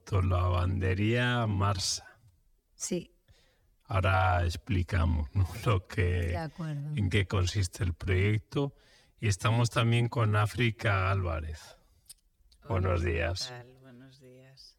Hola, buenos días. Auto Marsa. Sí. Ahora explicamos ¿no? lo que en qué consiste el proyecto y estamos también con África Álvarez. Hola, buenos días. Tal